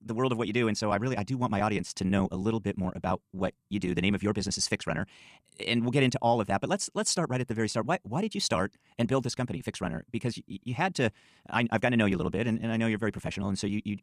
the world of what you do. And so, I really I do want my audience to know a little bit more about what you do. The name of your business is Fix Runner, and we'll get into all of that. But let's let's start right at the very start. Why why did you start and build this company, Fix Runner? Because you, you had to. I, I've gotten to know you a little bit, and, and I know you're very professional. And so you you